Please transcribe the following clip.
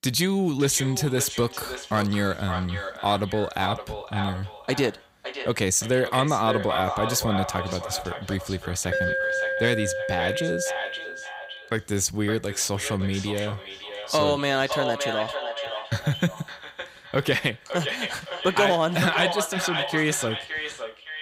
did you listen to this book on your um, audible app on your i did okay so they're on the audible app i just wanted to talk about this for briefly for a second there are these badges like this weird like social media sort. oh man i turned that shit off okay but go I, on i just am sort of curious like